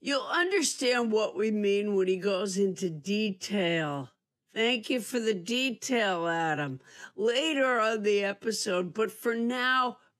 You'll understand what we mean when he goes into detail. Thank you for the detail, Adam, later on the episode. But for now,